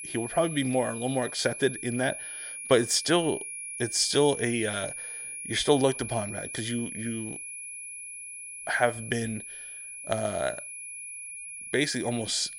he will probably be more, a little more accepted in that, but it's still, it's still a, uh, you're still looked upon that right? because you, you have been, uh, basically almost,